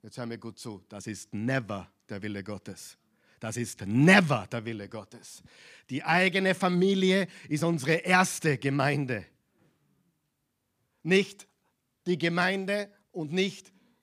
Jetzt hören wir gut zu. Das ist never der Wille Gottes. Das ist never der Wille Gottes. Die eigene Familie ist unsere erste Gemeinde. Nicht die Gemeinde und nicht